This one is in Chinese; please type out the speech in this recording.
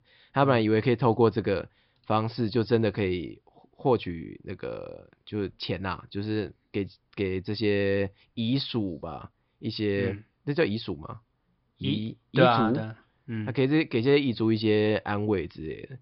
。他本来以为可以透过这个方式就真的可以获取那个就钱呐、啊，就是给给这些遗属吧。一些，嗯、那叫遗属嘛，遗遗、啊、的，嗯，他给这给这些遗嘱一些安慰之类